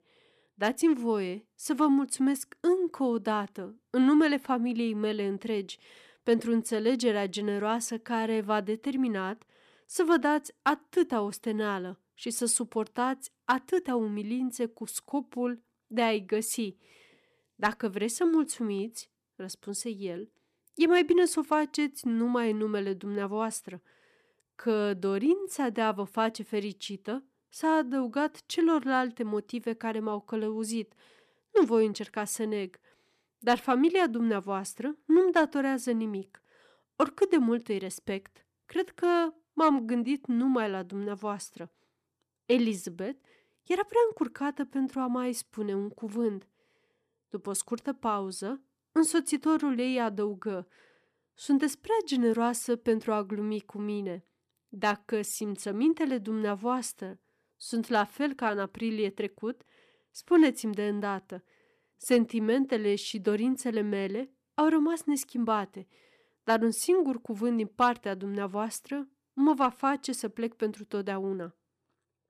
Dați-mi voie să vă mulțumesc încă o dată, în numele familiei mele întregi, pentru înțelegerea generoasă care v-a determinat să vă dați atâta ostenală și să suportați atâta umilință cu scopul de a-i găsi. Dacă vreți să mulțumiți, răspunse el. E mai bine să o faceți numai în numele dumneavoastră. Că dorința de a vă face fericită s-a adăugat celorlalte motive care m-au călăuzit. Nu voi încerca să neg. Dar familia dumneavoastră nu-mi datorează nimic. Oricât de mult îi respect, cred că m-am gândit numai la dumneavoastră. Elizabeth era prea încurcată pentru a mai spune un cuvânt. După o scurtă pauză. Însoțitorul ei adăugă, sunteți prea generoasă pentru a glumi cu mine. Dacă simțămintele dumneavoastră sunt la fel ca în aprilie trecut, spuneți-mi de îndată, sentimentele și dorințele mele au rămas neschimbate, dar un singur cuvânt din partea dumneavoastră mă va face să plec pentru totdeauna.